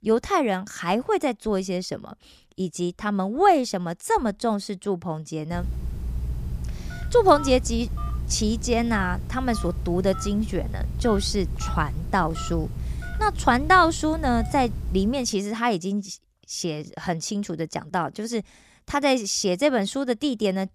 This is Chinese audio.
犹太人还会再做一些什么？以及他们为什么这么重视祝棚杰呢？祝棚及其期间呢、啊，他们所读的经卷呢，就是《传道书》。那《传道书》呢，在里面其实他已经写很清楚的讲到，就是他在写这本书的地点呢